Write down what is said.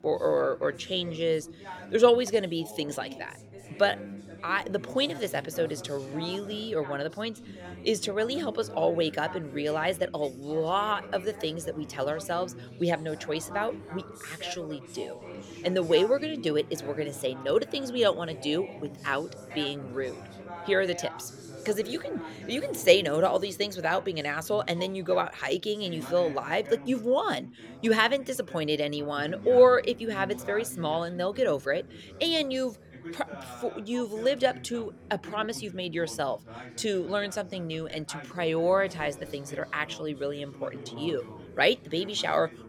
or or, or changes there's always going to be things like that but i the point of this episode is to really or one of the points is to really help us all wake up and realize that a lot of the things that we tell ourselves we have no choice about we actually do and the way we're going to do it is we're going to say no to things we don't want to do without being rude here are the tips because if you can if you can say no to all these things without being an asshole and then you go out hiking and you feel alive like you've won you haven't disappointed anyone or if you have it's very small and they'll get over it and you've you've lived up to a promise you've made yourself to learn something new and to prioritize the things that are actually really important to you Right? The baby shower